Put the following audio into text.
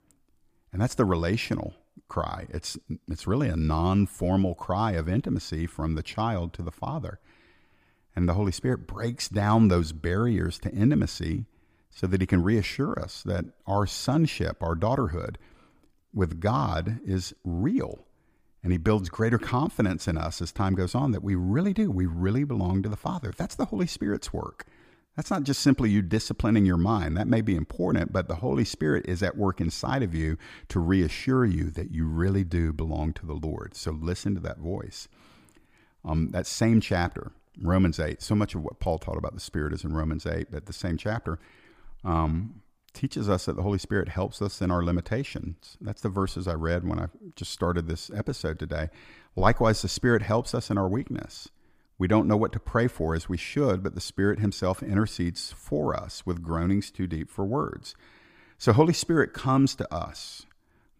And that's the relational cry. It's, it's really a non formal cry of intimacy from the child to the Father. And the Holy Spirit breaks down those barriers to intimacy so that He can reassure us that our sonship, our daughterhood, with God is real. And He builds greater confidence in us as time goes on that we really do. We really belong to the Father. That's the Holy Spirit's work. That's not just simply you disciplining your mind. That may be important, but the Holy Spirit is at work inside of you to reassure you that you really do belong to the Lord. So listen to that voice. Um, that same chapter, Romans 8, so much of what Paul taught about the Spirit is in Romans 8, but the same chapter. Um, Teaches us that the Holy Spirit helps us in our limitations. That's the verses I read when I just started this episode today. Likewise, the Spirit helps us in our weakness. We don't know what to pray for as we should, but the Spirit Himself intercedes for us with groanings too deep for words. So, Holy Spirit comes to us